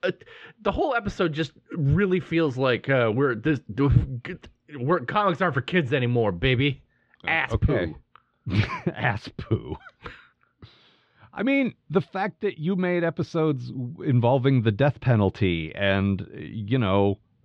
the whole episode just really feels like uh, we're this. We get, we're comics aren't for kids anymore, baby. Uh, Ass, okay. poo. Ass poo. Ass poo. I mean, the fact that you made episodes w- involving the death penalty and you know uh,